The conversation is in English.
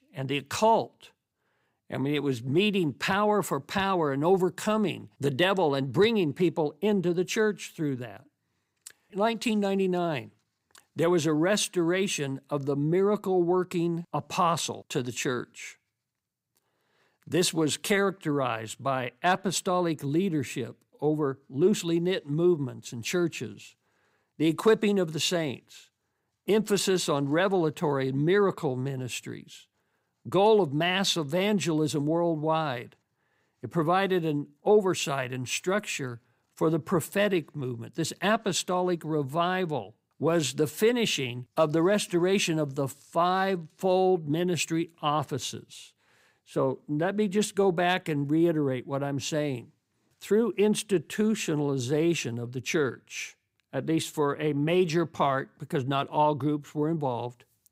and the occult. I mean, it was meeting power for power and overcoming the devil and bringing people into the church through that. In 1999. There was a restoration of the miracle working apostle to the church. This was characterized by apostolic leadership over loosely knit movements and churches, the equipping of the saints, emphasis on revelatory and miracle ministries, goal of mass evangelism worldwide. It provided an oversight and structure for the prophetic movement, this apostolic revival. Was the finishing of the restoration of the five fold ministry offices. So let me just go back and reiterate what I'm saying. Through institutionalization of the church, at least for a major part, because not all groups were involved,